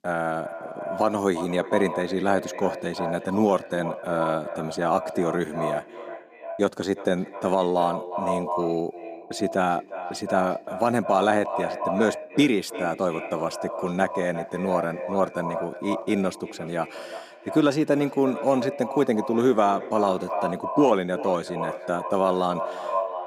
vanhoihin ja perinteisiin lähetyskohteisiin näitä nuorten aktioryhmiä, jotka sitten tavallaan niin kuin sitä, sitä vanhempaa lähettiä sitten myös piristää toivottavasti, kun näkee niiden nuoren, nuorten niin kuin innostuksen. Ja, ja kyllä siitä niin kuin on sitten kuitenkin tullut hyvää palautetta niin kuin puolin ja toisin, että tavallaan